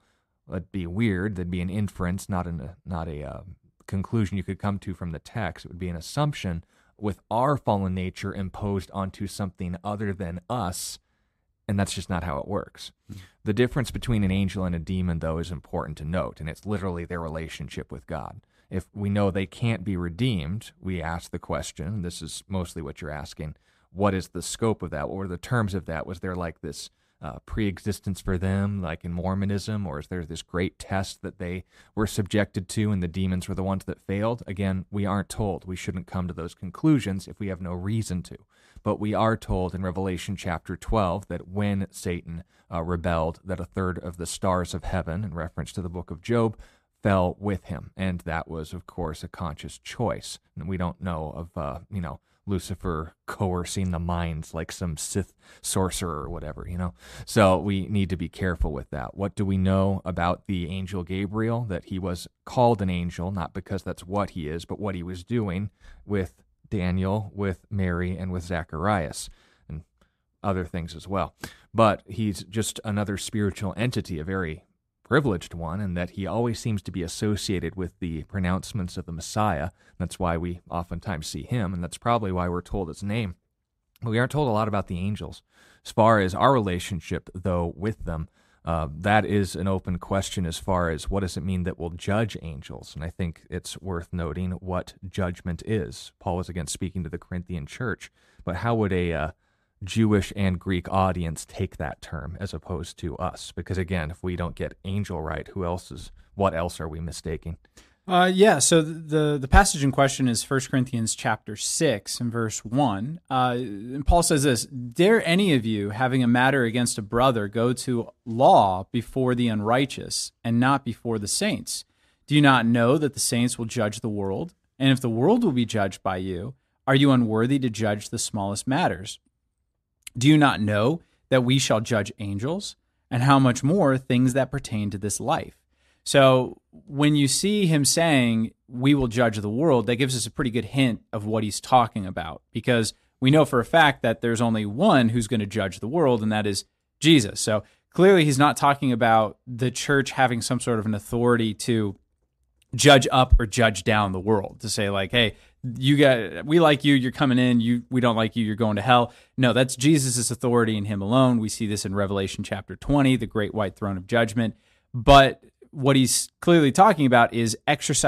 That'd be weird. That'd be an inference, not in a not a uh, conclusion you could come to from the text. It would be an assumption with our fallen nature imposed onto something other than us, and that's just not how it works. Mm-hmm. The difference between an angel and a demon, though, is important to note, and it's literally their relationship with God if we know they can't be redeemed we ask the question and this is mostly what you're asking what is the scope of that what were the terms of that was there like this uh, pre-existence for them like in mormonism or is there this great test that they were subjected to and the demons were the ones that failed again we aren't told we shouldn't come to those conclusions if we have no reason to but we are told in revelation chapter 12 that when satan uh, rebelled that a third of the stars of heaven in reference to the book of job. Fell with him. And that was, of course, a conscious choice. And we don't know of, uh, you know, Lucifer coercing the minds like some Sith sorcerer or whatever, you know. So we need to be careful with that. What do we know about the angel Gabriel? That he was called an angel, not because that's what he is, but what he was doing with Daniel, with Mary, and with Zacharias, and other things as well. But he's just another spiritual entity, a very privileged one, and that he always seems to be associated with the pronouncements of the Messiah. That's why we oftentimes see him, and that's probably why we're told his name. We aren't told a lot about the angels. As far as our relationship, though, with them, uh, that is an open question as far as what does it mean that we'll judge angels, and I think it's worth noting what judgment is. Paul was, again, speaking to the Corinthian church, but how would a uh, Jewish and Greek audience take that term as opposed to us, because again, if we don't get angel right, who else is? What else are we mistaking? Uh, yeah. So the, the, the passage in question is 1 Corinthians chapter six and verse one. Uh, and Paul says this: Dare any of you, having a matter against a brother, go to law before the unrighteous and not before the saints? Do you not know that the saints will judge the world? And if the world will be judged by you, are you unworthy to judge the smallest matters? Do you not know that we shall judge angels? And how much more things that pertain to this life? So, when you see him saying, We will judge the world, that gives us a pretty good hint of what he's talking about, because we know for a fact that there's only one who's going to judge the world, and that is Jesus. So, clearly, he's not talking about the church having some sort of an authority to judge up or judge down the world, to say, like, hey, you got we like you you're coming in you we don't like you you're going to hell no that's jesus's authority in him alone we see this in revelation chapter 20 the great white throne of judgment but what he's clearly talking about is